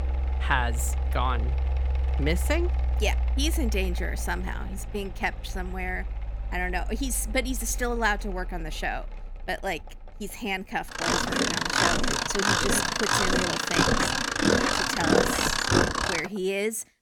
has gone missing. Yeah, he's in danger somehow. He's being kept somewhere. I don't know. He's but he's still allowed to work on the show. But like he's handcuffed while he's working on the show, so he just puts in little things to tell us where he is,